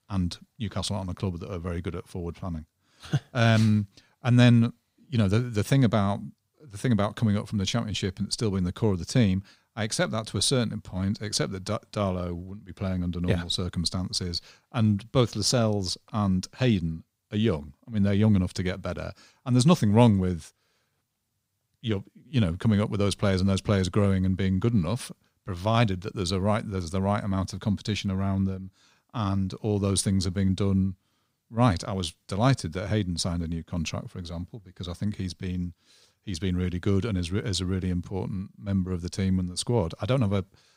and Newcastle aren't a club that are very good at forward planning. um, and then, you know, the the thing about the thing about coming up from the Championship and still being the core of the team. I accept that to a certain point. I accept that Darlow wouldn't be playing under normal yeah. circumstances, and both Lascelles and Hayden are young. I mean, they're young enough to get better, and there's nothing wrong with your, you know, coming up with those players and those players growing and being good enough, provided that there's a right, there's the right amount of competition around them, and all those things are being done right. I was delighted that Hayden signed a new contract, for example, because I think he's been he's been really good and is re- is a really important member of the team and the squad. I don't have a